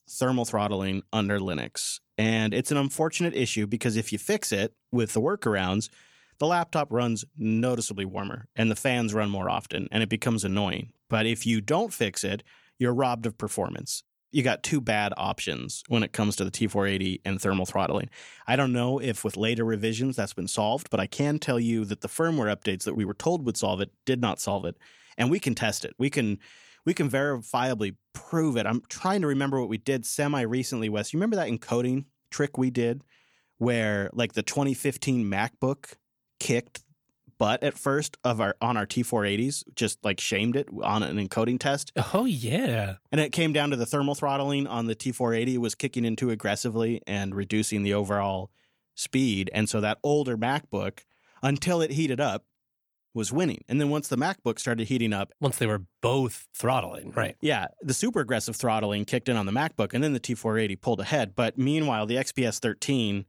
thermal throttling under Linux. And it's an unfortunate issue because if you fix it with the workarounds, the laptop runs noticeably warmer and the fans run more often and it becomes annoying. But if you don't fix it, you're robbed of performance. You got two bad options when it comes to the T480 and thermal throttling. I don't know if with later revisions that's been solved, but I can tell you that the firmware updates that we were told would solve it did not solve it and we can test it. We can we can verifiably Prove it. I'm trying to remember what we did semi recently, Wes. You remember that encoding trick we did where like the 2015 MacBook kicked butt at first of our on our T four eighties, just like shamed it on an encoding test. Oh yeah. And it came down to the thermal throttling on the T480 was kicking in too aggressively and reducing the overall speed. And so that older MacBook, until it heated up was winning. And then once the MacBook started heating up, once they were both throttling. Right. Yeah, the super aggressive throttling kicked in on the MacBook and then the T480 pulled ahead, but meanwhile, the XPS 13